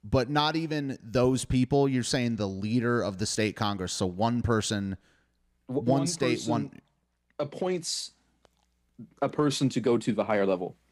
But not even those people. You're saying the leader of the state congress. So one person. One, one state one appoints a person to go to the higher level